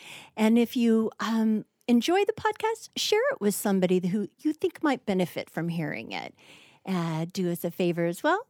And if you um, enjoy the podcast, share it with somebody who you think might benefit from hearing it. Uh, do us a favor as well.